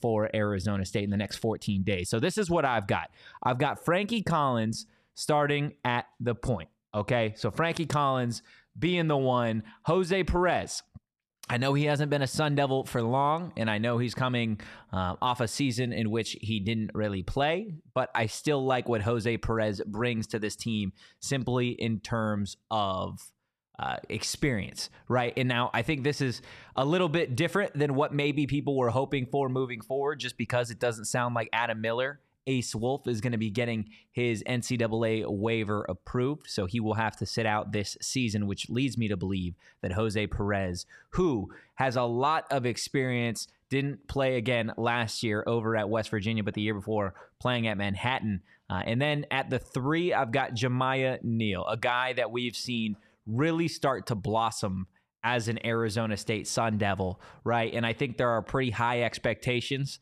Arizona State in the next 14 days. So, this is what I've got. I've got Frankie Collins starting at the point. Okay. So, Frankie Collins being the one. Jose Perez. I know he hasn't been a sun devil for long, and I know he's coming uh, off a season in which he didn't really play, but I still like what Jose Perez brings to this team simply in terms of. Uh, experience, right? And now I think this is a little bit different than what maybe people were hoping for moving forward, just because it doesn't sound like Adam Miller, Ace Wolf, is going to be getting his NCAA waiver approved. So he will have to sit out this season, which leads me to believe that Jose Perez, who has a lot of experience, didn't play again last year over at West Virginia, but the year before playing at Manhattan. Uh, and then at the three, I've got Jemiah Neal, a guy that we've seen. Really start to blossom as an Arizona State Sun Devil, right? And I think there are pretty high expectations